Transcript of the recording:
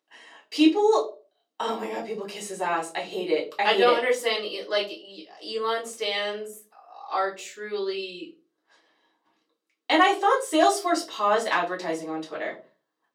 people, oh my god, people kiss his ass. I hate it. I, I hate don't it. understand. Like Elon stands are truly, and I thought Salesforce paused advertising on Twitter,